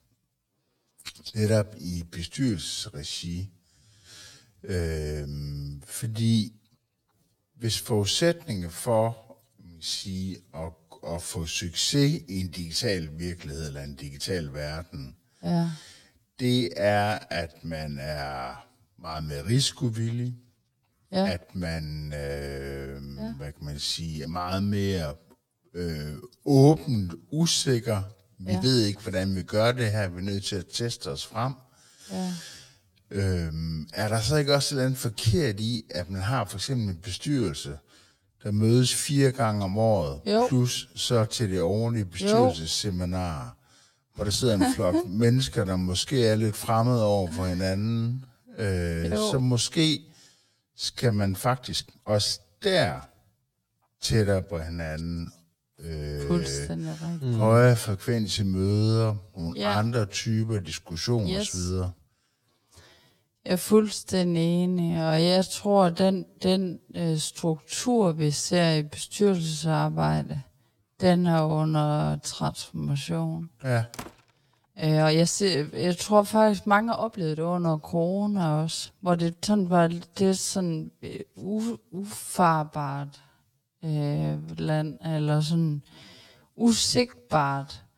netop i bestyrelsesregi. Øh, fordi, hvis forudsætningen for sige, at, at få succes i en digital virkelighed eller en digital verden, ja. det er, at man er meget mere risikovillig, ja. at man, øh, ja. hvad kan man sige, er meget mere øh, åbent usikker. Vi ja. ved ikke, hvordan vi gør det her, vi er nødt til at teste os frem. Ja. Øhm, er der så ikke også et forkert i, at man har for eksempel en bestyrelse, der mødes fire gange om året, jo. plus så til det ordentlige bestyrelsesseminar, jo. hvor der sidder en flok mennesker, der måske er lidt fremmede over for hinanden. Øh, så måske skal man faktisk også der tættere på hinanden. Fuldstændig øh, højere frekvens i møder, nogle ja. andre typer diskussioner yes. osv. Jeg er fuldstændig enig, og jeg tror, at den, den struktur, vi ser i bestyrelsesarbejde, den er under transformation. Ja. Og jeg, ser, jeg tror faktisk, mange har oplevet det under corona også, hvor det var sådan, det sådan u, ufarbart, eller sådan usigtbart.